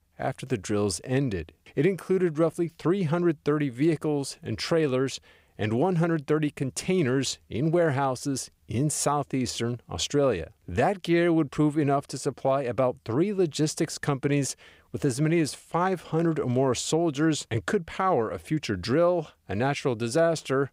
after the drills ended. It included roughly 330 vehicles and trailers. And 130 containers in warehouses in southeastern Australia. That gear would prove enough to supply about three logistics companies with as many as 500 or more soldiers and could power a future drill, a natural disaster,